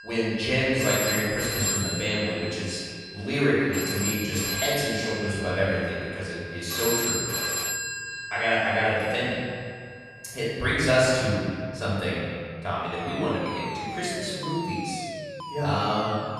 when gems like "Merry Christmas from the Family," which is lyrically to me just heads and shoulders above everything because it is so true. I got I got to defend it. It brings us to something Tommy that we wanted to get into Christmas movies. Yeah. Um,